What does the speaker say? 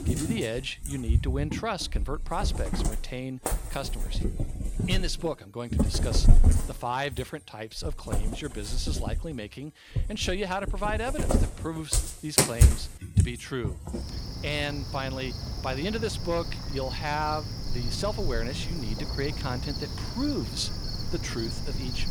give you the edge you need to win trust, convert prospects, and retain customers. In this book, I'm going to discuss the five different types of claims your business is likely making and show you how to provide evidence that proves these claims to be true. And finally, by the end of this book, you'll have the self awareness you need to create content that proves the truth of each